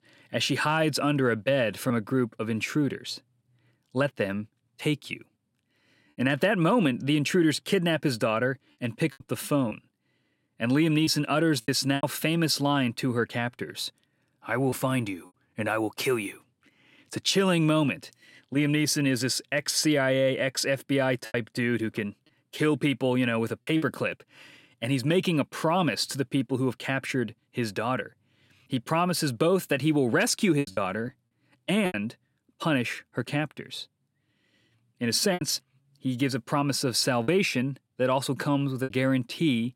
as she hides under a bed from a group of intruders. Let them take you. And at that moment, the intruders kidnap his daughter and pick up the phone. And Liam Neeson utters this now famous line to her captors I will find you and I will kill you. It's a chilling moment. Liam Neeson is this ex CIA, ex FBI type dude who can kill people, you know, with a paperclip. And he's making a promise to the people who have captured his daughter. He promises both that he will rescue his daughter and punish her captors. In a sense, he gives a promise of salvation that also comes with a guarantee